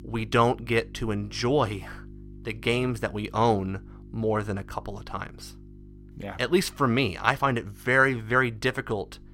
we don't get to enjoy the games that we own more than a couple of times. Yeah. At least for me, I find it very very difficult